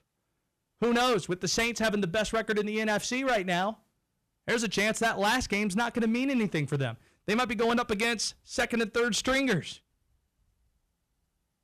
Who knows? With the Saints having the best record in the NFC right now, there's a chance that last game's not going to mean anything for them. They might be going up against second and third stringers.